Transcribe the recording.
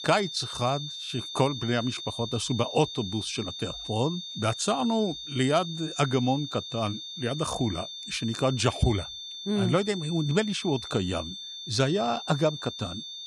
קיץ אחד שכל בני המשפחות עשו באוטובוס של הטלפון, ועצרנו ליד אגמון קטן, ליד החולה, שנקרא ג'חולה. אני לא יודע אם, הוא נדמה לי שהוא עוד קיים. זה היה אגם קטן,